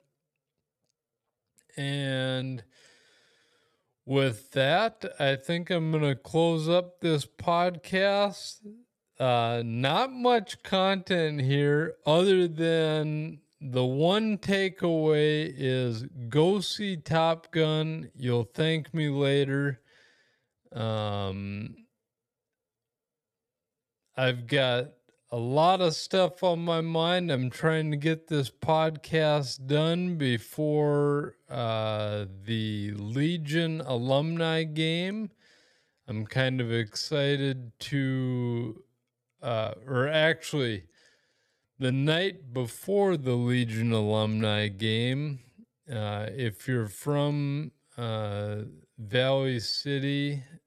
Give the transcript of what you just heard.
and with that i think i'm going to close up this podcast uh, not much content here other than the one takeaway is go see top gun you'll thank me later um, I've got a lot of stuff on my mind. I'm trying to get this podcast done before uh, the Legion alumni game. I'm kind of excited to, uh, or actually, the night before the Legion alumni game. Uh, if you're from uh, Valley City,